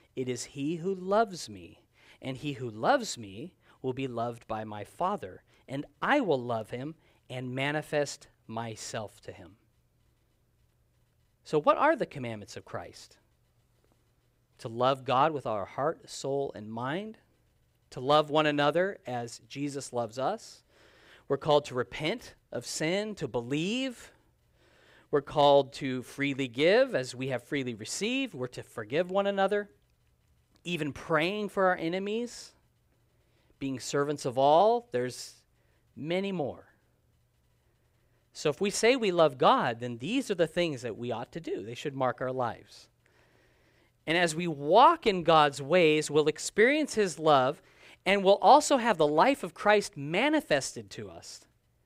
it is he who loves me. And he who loves me will be loved by my Father, and I will love him and manifest myself to him." So what are the commandments of Christ? To love God with our heart, soul, and mind, to love one another as Jesus loves us. We're called to repent of sin, to believe. We're called to freely give as we have freely received. We're to forgive one another. Even praying for our enemies, being servants of all, there's many more. So if we say we love God, then these are the things that we ought to do, they should mark our lives. And as we walk in God's ways, we'll experience His love and we'll also have the life of Christ manifested to us.